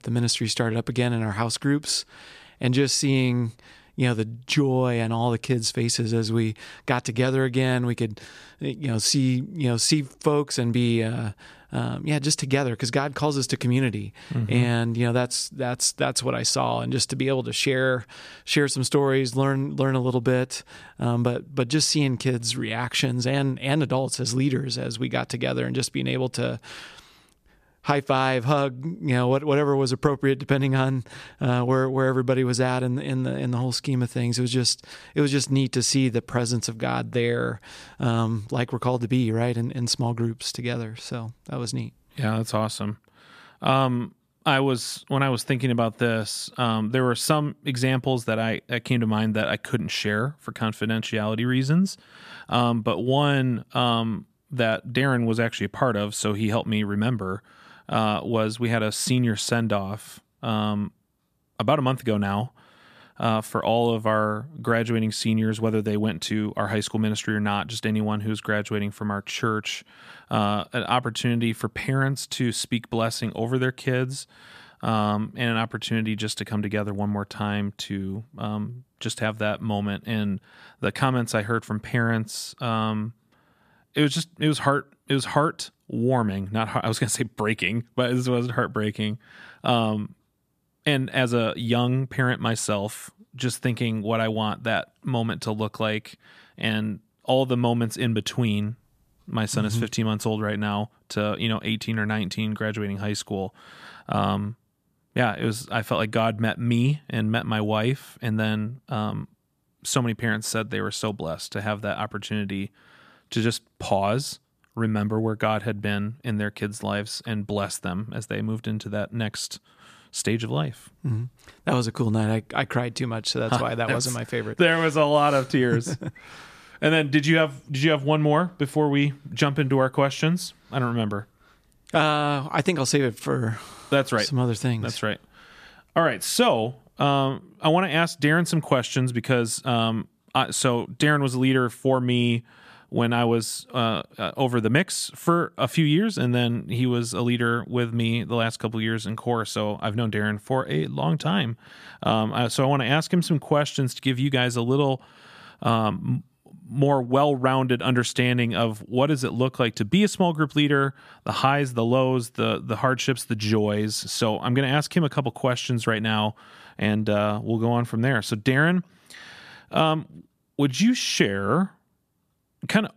The ministry started up again in our house groups, and just seeing. You know the joy and all the kids' faces as we got together again. We could, you know, see you know see folks and be uh, uh, yeah just together because God calls us to community, mm-hmm. and you know that's that's that's what I saw. And just to be able to share share some stories, learn learn a little bit, um, but but just seeing kids' reactions and and adults as leaders as we got together and just being able to. High five, hug, you know, whatever was appropriate depending on uh, where where everybody was at in the, in the in the whole scheme of things. It was just it was just neat to see the presence of God there, um, like we're called to be right in, in small groups together. So that was neat. Yeah, that's awesome. Um, I was when I was thinking about this, um, there were some examples that I that came to mind that I couldn't share for confidentiality reasons. Um, but one um, that Darren was actually a part of, so he helped me remember. Uh, was we had a senior send-off um, about a month ago now uh, for all of our graduating seniors whether they went to our high school ministry or not just anyone who's graduating from our church uh, an opportunity for parents to speak blessing over their kids um, and an opportunity just to come together one more time to um, just have that moment and the comments i heard from parents um, it was just it was heart it was heartwarming, heart warming not i was going to say breaking but it wasn't heartbreaking um, and as a young parent myself just thinking what i want that moment to look like and all the moments in between my son mm-hmm. is 15 months old right now to you know 18 or 19 graduating high school um, yeah it was i felt like god met me and met my wife and then um, so many parents said they were so blessed to have that opportunity to just pause Remember where God had been in their kids' lives and bless them as they moved into that next stage of life. Mm-hmm. That was a cool night. I, I cried too much, so that's why that that's, wasn't my favorite. There was a lot of tears. and then did you have did you have one more before we jump into our questions? I don't remember. Uh, I think I'll save it for. That's right. Some other things. That's right. All right. So um, I want to ask Darren some questions because um, I, so Darren was a leader for me. When I was uh, over the mix for a few years, and then he was a leader with me the last couple of years in core. So I've known Darren for a long time. Um, so I want to ask him some questions to give you guys a little um, more well-rounded understanding of what does it look like to be a small group leader: the highs, the lows, the the hardships, the joys. So I'm going to ask him a couple questions right now, and uh, we'll go on from there. So Darren, um, would you share? kind of